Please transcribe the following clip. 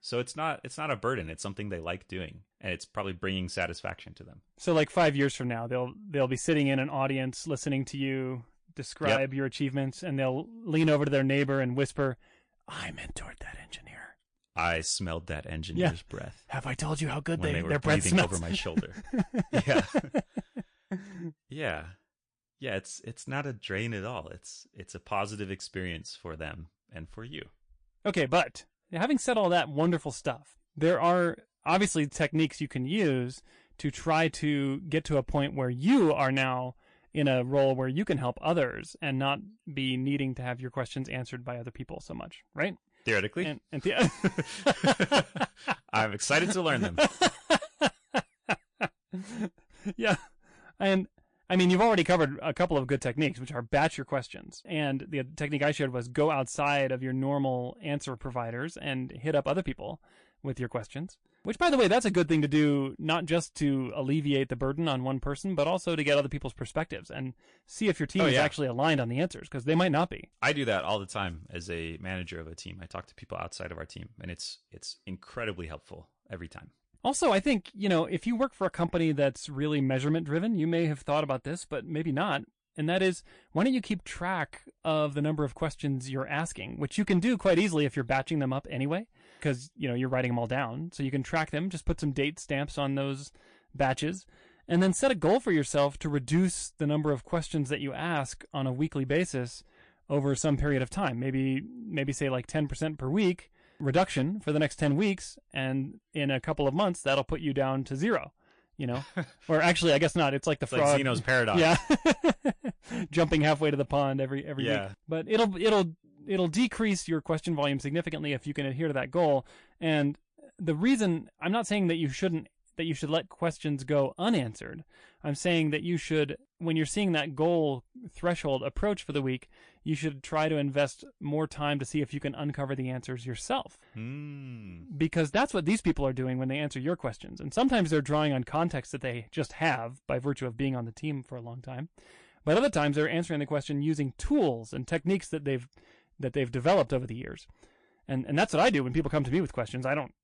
So it's not, it's not a burden, it's something they like doing and it's probably bringing satisfaction to them so like five years from now they'll they'll be sitting in an audience listening to you describe yep. your achievements and they'll lean over to their neighbor and whisper i mentored that engineer i smelled that engineer's yeah. breath have i told you how good they, when they their were breath smells over my shoulder yeah yeah yeah it's it's not a drain at all it's it's a positive experience for them and for you okay but having said all that wonderful stuff there are Obviously, the techniques you can use to try to get to a point where you are now in a role where you can help others and not be needing to have your questions answered by other people so much, right? Theoretically. And, and the- I'm excited to learn them. yeah. And I mean, you've already covered a couple of good techniques, which are batch your questions. And the technique I shared was go outside of your normal answer providers and hit up other people with your questions which by the way that's a good thing to do not just to alleviate the burden on one person but also to get other people's perspectives and see if your team oh, yeah. is actually aligned on the answers because they might not be i do that all the time as a manager of a team i talk to people outside of our team and it's it's incredibly helpful every time also i think you know if you work for a company that's really measurement driven you may have thought about this but maybe not and that is why don't you keep track of the number of questions you're asking which you can do quite easily if you're batching them up anyway cuz you know you're writing them all down so you can track them just put some date stamps on those batches and then set a goal for yourself to reduce the number of questions that you ask on a weekly basis over some period of time maybe maybe say like 10% per week reduction for the next 10 weeks and in a couple of months that'll put you down to zero you know or actually i guess not it's like the it's frog like zeno's paradox yeah. jumping halfway to the pond every every yeah. week but it'll it'll it'll decrease your question volume significantly if you can adhere to that goal and the reason i'm not saying that you shouldn't that you should let questions go unanswered i'm saying that you should when you're seeing that goal threshold approach for the week you should try to invest more time to see if you can uncover the answers yourself mm. because that's what these people are doing when they answer your questions and sometimes they're drawing on context that they just have by virtue of being on the team for a long time but other times they're answering the question using tools and techniques that they've that they've developed over the years. And, and that's what I do when people come to me with questions. I don't